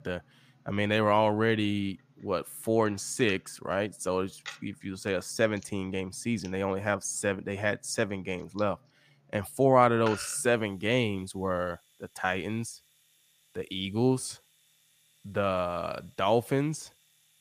the. I mean, they were already what four and six, right? So it's, if you say a 17 game season, they only have seven. They had seven games left. And four out of those seven games were the Titans, the Eagles, the Dolphins,